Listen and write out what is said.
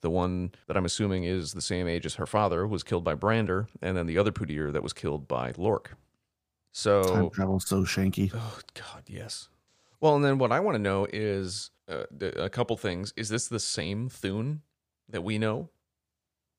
the one that i'm assuming is the same age as her father was killed by brander and then the other pudir that was killed by lork so travel so shanky oh god yes well and then what i want to know is uh, a couple things is this the same thun that we know